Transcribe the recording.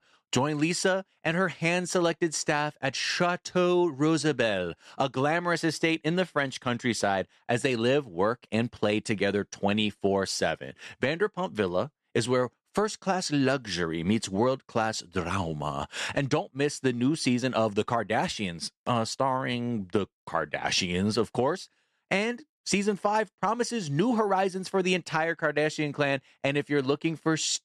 join lisa and her hand-selected staff at chateau Rosabel, a glamorous estate in the french countryside as they live work and play together 24-7 vanderpump villa is where first-class luxury meets world-class drama and don't miss the new season of the kardashians uh, starring the kardashians of course and Season five promises new horizons for the entire Kardashian clan. And if you're looking for